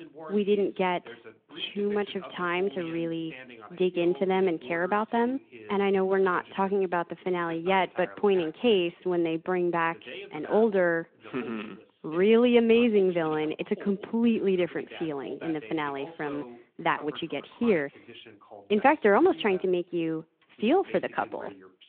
We didn't get too much of time to really dig into them and care about them. And I know we're not talking about the finale yet, but point in case when they bring back. An older, really amazing villain. It's a completely different feeling in the finale from that which you get here. In fact, they're almost trying to make you feel for the couple